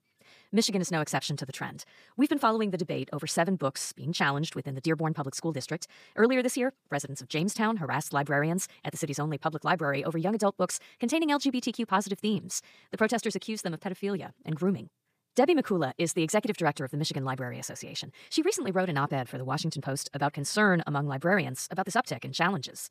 Michigan is no exception to the trend. We've been following the debate over seven books being challenged within the Dearborn Public School District. Earlier this year, Residents of Jamestown harassed librarians at the city's only public library over young adult books containing LGBTQ-positive themes. The protesters accused them of pedophilia and grooming. Debbie McCula is the executive director of the Michigan Library Association. She recently wrote an op-ed for the Washington Post about concern among librarians about this uptick in challenges.